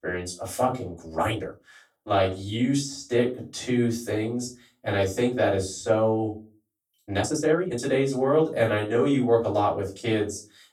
a fucking grinder. Like you stick to things. And I think that is so necessary in today's world. And I know you work a lot with kids.